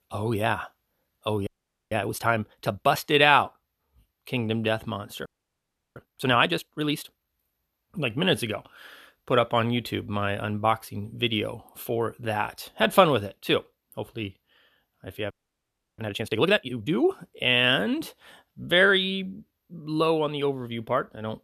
oh yeah, oh yeah, it was time to bust it out. Kingdom Death Monster. So now I just released like minutes ago, put up on YouTube my unboxing video for that. Had fun with it too. Hopefully, if you haven't had a chance to take a look at that, you do. And very Low on the overview part. I don't.